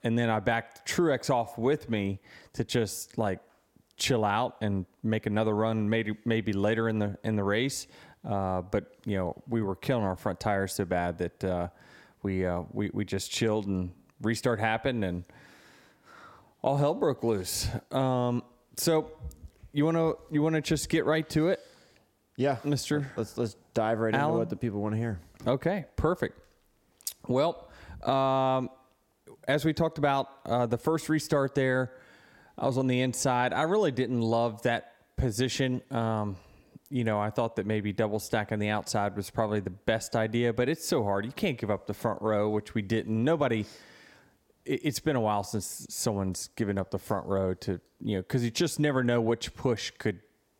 and then I backed the Truex off with me to just like chill out and make another run maybe maybe later in the in the race. Uh, but you know, we were killing our front tires so bad that uh we uh, we, we just chilled and restart happened and all hell broke loose. Um, so you wanna you wanna just get right to it? Yeah, Mr. Let's let's dive right Alan? into what the people wanna hear. Okay, perfect. Well, um as we talked about uh the first restart there I was on the inside. I really didn't love that position. Um you know, I thought that maybe double stack on the outside was probably the best idea, but it's so hard. You can't give up the front row, which we didn't. Nobody it, it's been a while since someone's given up the front row to, you know, cuz you just never know which push could